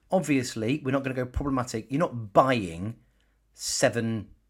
obviously, we're not going to go problematic. You're not buying seven.